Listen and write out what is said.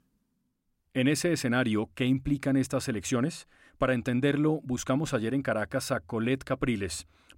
En ese escenario, ¿qué implican estas elecciones? Para entenderlo, buscamos ayer en Caracas a Colette Capriles,